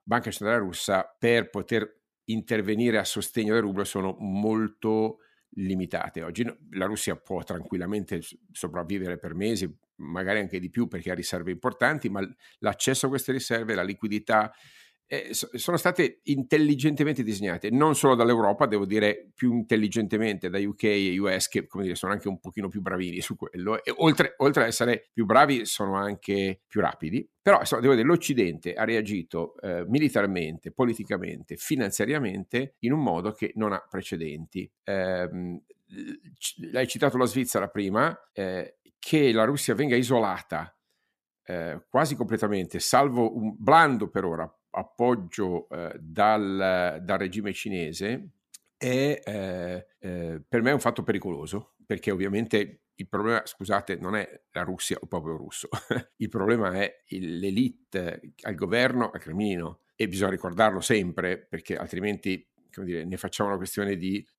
banca centrale russa per poter intervenire a sostegno del rublo sono molto limitate. Oggi la Russia può tranquillamente sopravvivere per mesi, magari anche di più perché ha riserve importanti, ma l'accesso a queste riserve, la liquidità, eh, sono state intelligentemente disegnate non solo dall'Europa, devo dire più intelligentemente da UK e US, che come dire sono anche un pochino più bravini su quello. E oltre, oltre ad essere più bravi, sono anche più rapidi. Però insomma, devo dire: l'Occidente ha reagito eh, militarmente, politicamente, finanziariamente in un modo che non ha precedenti. Eh, l'hai citato la Svizzera prima: eh, che la Russia venga isolata eh, quasi completamente, salvo un blando per ora. Appoggio eh, dal, dal regime cinese è eh, eh, per me è un fatto pericoloso, perché ovviamente il problema, scusate, non è la Russia o il popolo russo. il problema è l'elite al governo a Cremino e bisogna ricordarlo sempre, perché altrimenti come dire, ne facciamo una questione di,